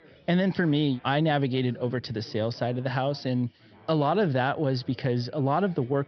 And then for me, I navigated over to the sales side of the house. And a lot of that was because a lot of the